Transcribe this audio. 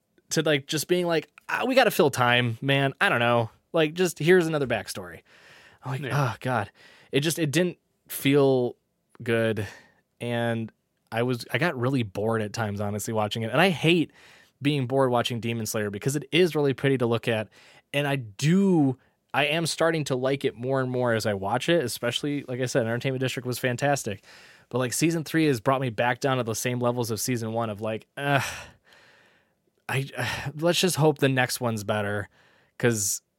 to like just being like oh, we got to fill time man i don't know like just here's another backstory I'm like, yeah. oh god it just it didn't feel good and i was i got really bored at times honestly watching it and i hate being bored watching demon slayer because it is really pretty to look at and i do i am starting to like it more and more as i watch it especially like i said entertainment district was fantastic but like season three has brought me back down to the same levels of season one of like, uh, I uh, let's just hope the next one's better because